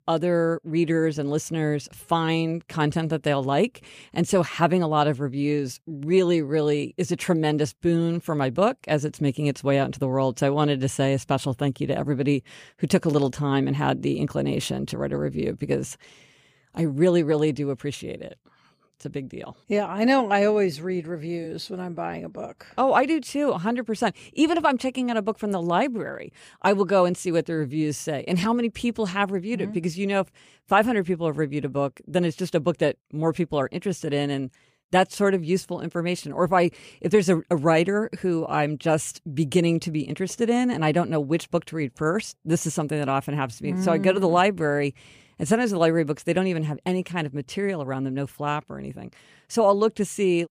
other readers and listeners find content that they'll like. And so having a lot of reviews really, really is a tremendous boon for my book as it's making its way out into the world. So I wanted to say a special thank you to everybody who took a little time and had the inclination to write a review because I really, really do appreciate it. It's a big deal. Yeah, I know. I always read reviews when I'm buying a book. Oh, I do too, 100. percent Even if I'm checking out a book from the library, I will go and see what the reviews say and how many people have reviewed it. Mm-hmm. Because you know, if 500 people have reviewed a book, then it's just a book that more people are interested in, and that's sort of useful information. Or if I, if there's a, a writer who I'm just beginning to be interested in, and I don't know which book to read first, this is something that often happens to me. Mm-hmm. So I go to the library. And sometimes the library books, they don't even have any kind of material around them, no flap or anything. So I'll look to see